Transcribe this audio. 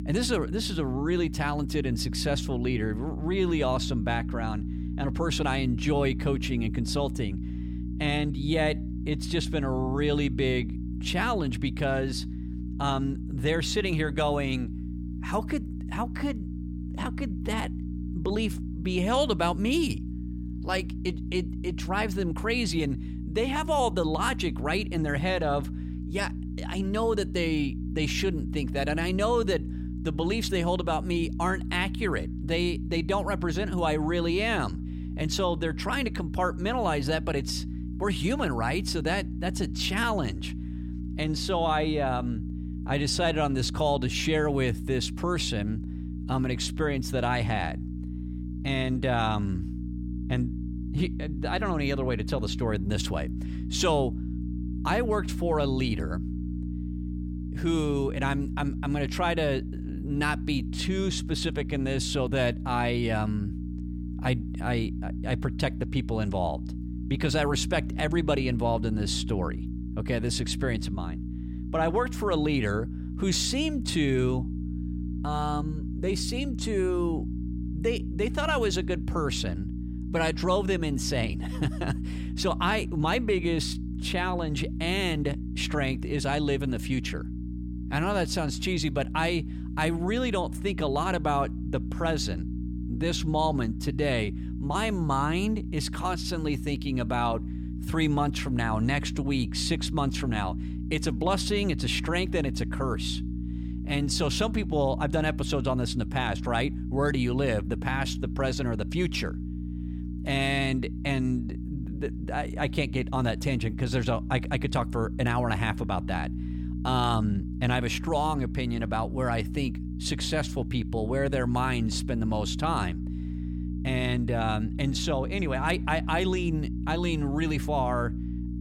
And this is a, this is a really talented and successful leader, really awesome background and a person I enjoy coaching and consulting. And yet it's just been a really big challenge because, um, they're sitting here going, how could how could how could that belief be held about me? Like it it it drives them crazy and they have all the logic right in their head of yeah I know that they they shouldn't think that and I know that the beliefs they hold about me aren't accurate. They they don't represent who I really am. And so they're trying to compartmentalize that but it's we're human right? So that that's a challenge. And so I um I decided on this call to share with this person um, an experience that I had and um, and he, I don't know any other way to tell the story than this way so I worked for a leader who and I'm, I'm, I'm going to try to not be too specific in this so that I, um, I, I I protect the people involved because I respect everybody involved in this story okay this experience of mine. But I worked for a leader who seemed to um, they seemed to they they thought I was a good person, but I drove them insane. so I my biggest challenge and strength is I live in the future. I know that sounds cheesy, but i I really don't think a lot about the present, this moment today. My mind is constantly thinking about three months from now next week six months from now it's a blessing it's a strength and it's a curse and so some people I've done episodes on this in the past right where do you live the past the present or the future and and I can't get on that tangent because there's a I, I could talk for an hour and a half about that um, and I have a strong opinion about where I think successful people where their minds spend the most time, and um, and so anyway, I, I, I lean I lean really far